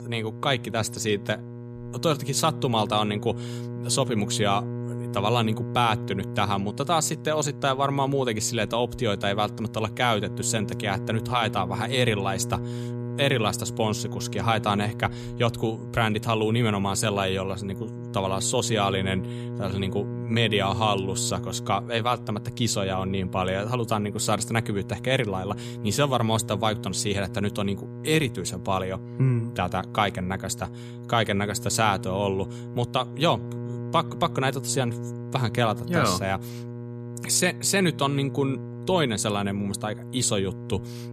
tä, niinku kaikki tästä siitä, toivottavasti sattumalta on niinku sopimuksia niin tavallaan niin kuin päättynyt tähän, mutta taas sitten osittain varmaan muutenkin silleen, että optioita ei välttämättä ole käytetty sen takia, että nyt haetaan vähän erilaista erilaista sponssikuskia, haetaan ehkä, jotkut brändit haluaa nimenomaan sellainen, jolla se niin kuin, tavallaan sosiaalinen niin media on hallussa, koska ei välttämättä kisoja ole niin paljon, halutaan niin kuin, saada sitä näkyvyyttä ehkä eri lailla, niin se on varmaan sitä vaikuttanut siihen, että nyt on niin kuin, erityisen paljon mm. tätä kaiken näköistä säätöä ollut. Mutta joo, pakko, pakko näitä tosiaan vähän kelata joo. tässä. Ja se, se nyt on niin kuin, toinen sellainen mun mielestä, aika iso juttu,